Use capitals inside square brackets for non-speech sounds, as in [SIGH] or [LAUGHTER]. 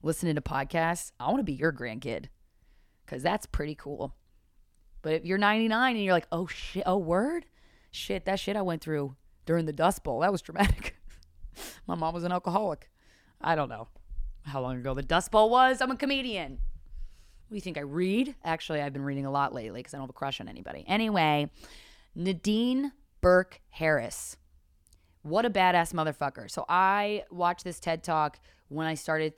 listening to podcasts, I want to be your grandkid because that's pretty cool. But if you're 99 and you're like, oh shit, oh word, shit, that shit I went through during the Dust Bowl that was traumatic. [LAUGHS] My mom was an alcoholic. I don't know how long ago the Dust Bowl was. I'm a comedian. We think I read? Actually, I've been reading a lot lately because I don't have a crush on anybody. Anyway, Nadine Burke Harris, what a badass motherfucker! So I watched this TED Talk when I started.